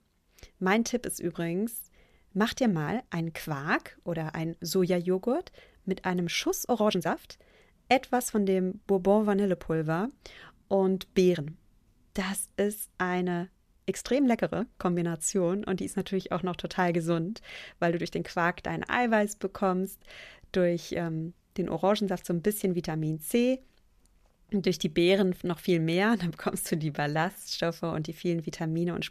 Mein Tipp ist übrigens, mach dir mal einen Quark oder einen Sojajoghurt mit einem Schuss Orangensaft etwas von dem Bourbon-Vanillepulver und Beeren. Das ist eine extrem leckere Kombination und die ist natürlich auch noch total gesund, weil du durch den Quark dein Eiweiß bekommst, durch ähm, den Orangensaft so ein bisschen Vitamin C. Und durch die Beeren noch viel mehr, dann bekommst du die Ballaststoffe und die vielen Vitamine und